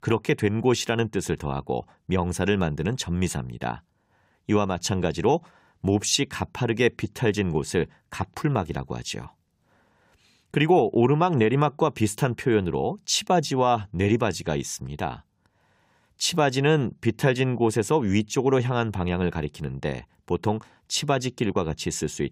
그렇게 된 곳이라는 뜻을 더하고 명사를 만드는 전미사입니다. 이와 마찬가지로 몹시 가파르게 비탈진 곳을 가풀막이라고 하지요. 그리고 오르막 내리막과 비슷한 표현으로 치바지와 내리바지가 있습니다. 치바지는 비탈진 곳에서 위쪽으로 향한 방향을 가리키는데 보통 치바지 길과 같이 쓸수